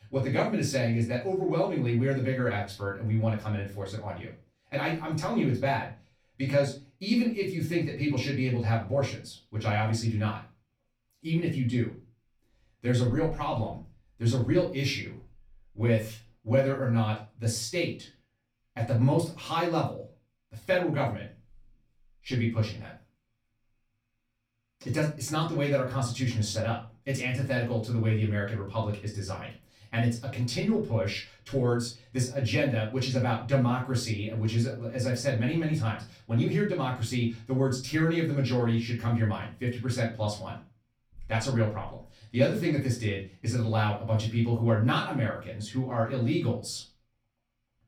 What the government is saying is that overwhelmingly we are the bigger expert and we want to come in and enforce it on you. And I, I'm telling you, it's bad because even if you think that people should be able to have abortions, which I obviously do not, even if you do, there's a real problem. There's a real issue with whether or not the state at the most high level, the federal government, should be pushing that. It does it's not the way that our constitution is set up it's antithetical to the way the American Republic is designed and it's a continual push towards this agenda which is about democracy which is as I've said many many times when you hear democracy the words tyranny of the majority should come to your mind 50 percent plus one that's a real problem the other thing that this did is it allowed a bunch of people who are not Americans who are illegals